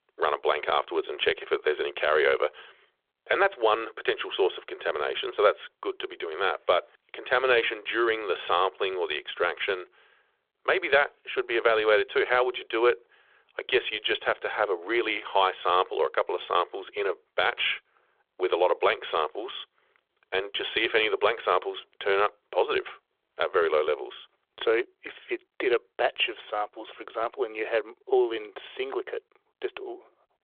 run a blank afterwards and check if there's any carryover. And that's one potential source of contamination. So, that's good to be doing that. But Contamination during the sampling or the extraction, maybe that should be evaluated too. How would you do it? I guess you would just have to have a really high sample or a couple of samples in a batch with a lot of blank samples, and just see if any of the blank samples turn up positive at very low levels. So if you did a batch of samples, for example, and you had them all in singlicate, just all,